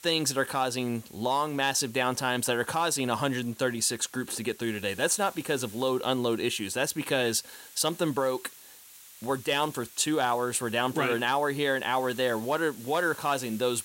things that are causing long, massive downtimes that are causing 136 groups to get through today. That's not because of load unload issues. That's because something broke. We're down for two hours. We're down for right. an hour here, an hour there. What are what are causing those